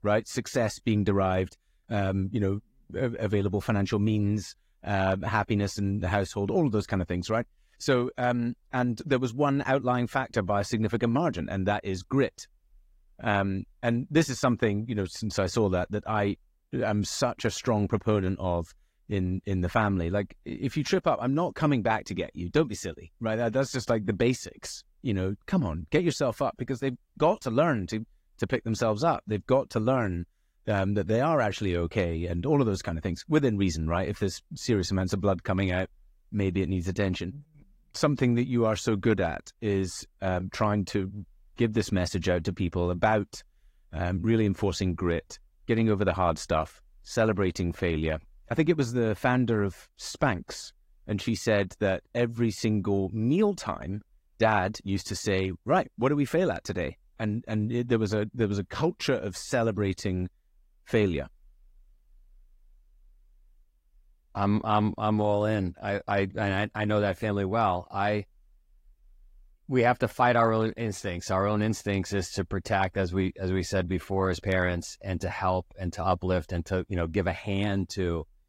right? Success being derived, um, you know, a- available financial means, uh, happiness in the household, all of those kind of things, right? So, um, and there was one outlying factor by a significant margin, and that is grit. Um, and this is something, you know, since I saw that, that I am such a strong proponent of. In, in the family. Like, if you trip up, I'm not coming back to get you. Don't be silly, right? That, that's just like the basics. You know, come on, get yourself up because they've got to learn to, to pick themselves up. They've got to learn um, that they are actually okay and all of those kind of things within reason, right? If there's serious amounts of blood coming out, maybe it needs attention. Something that you are so good at is um, trying to give this message out to people about um, really enforcing grit, getting over the hard stuff, celebrating failure. I think it was the founder of Spanx, and she said that every single mealtime, Dad used to say, "Right, what do we fail at today?" and and it, there was a there was a culture of celebrating failure. I'm I'm I'm all in. I I I know that family well. I we have to fight our own instincts. Our own instincts is to protect, as we as we said before, as parents, and to help and to uplift and to you know give a hand to.